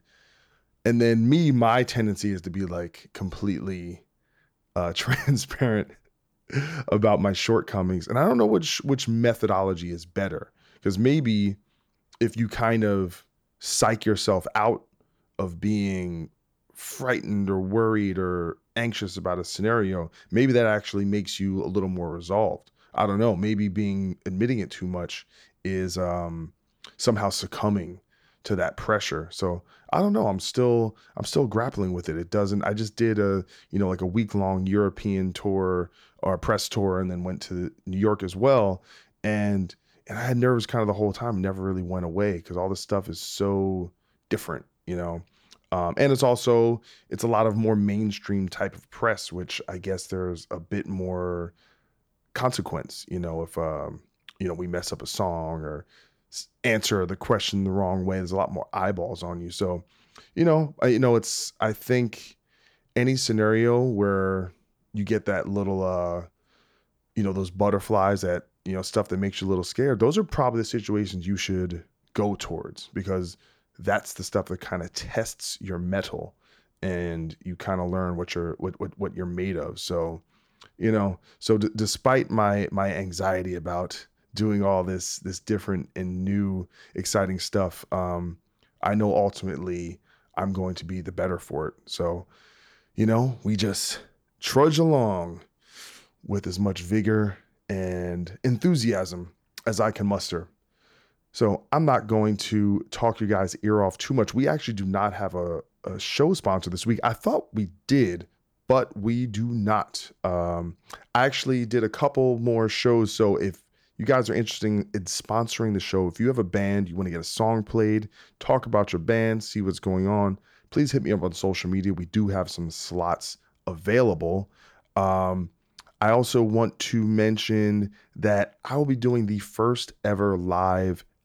And then me, my tendency is to be like completely uh, transparent about my shortcomings, and I don't know which which methodology is better because maybe if you kind of psych yourself out of being frightened or worried or anxious about a scenario, maybe that actually makes you a little more resolved i don't know maybe being admitting it too much is um, somehow succumbing to that pressure so i don't know i'm still i'm still grappling with it it doesn't i just did a you know like a week long european tour or press tour and then went to new york as well and and i had nerves kind of the whole time it never really went away because all this stuff is so different you know um, and it's also it's a lot of more mainstream type of press which i guess there's a bit more consequence you know if um uh, you know we mess up a song or s- answer the question the wrong way there's a lot more eyeballs on you so you know I, you know it's i think any scenario where you get that little uh you know those butterflies that you know stuff that makes you a little scared those are probably the situations you should go towards because that's the stuff that kind of tests your metal and you kind of learn what you're what, what, what you're made of so you know so d- despite my my anxiety about doing all this this different and new exciting stuff um i know ultimately i'm going to be the better for it so you know we just trudge along with as much vigor and enthusiasm as i can muster so i'm not going to talk your guys ear off too much we actually do not have a, a show sponsor this week i thought we did but we do not. Um, I actually did a couple more shows, so if you guys are interested in sponsoring the show, if you have a band you want to get a song played, talk about your band, see what's going on. Please hit me up on social media. We do have some slots available. Um, I also want to mention that I will be doing the first ever live